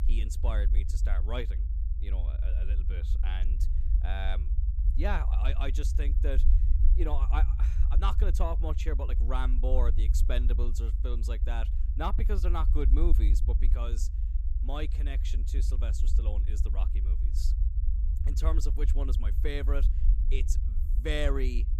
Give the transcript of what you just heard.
he inspired me to start writing, you know, a, a little bit. And um, yeah, I I just think that, you know, I, I'm i not going to talk much here about like Rambo or The Expendables or films like that. Not because they're not good movies, but because my connection to Sylvester Stallone is the Rocky movies in terms of which one is my favorite it's very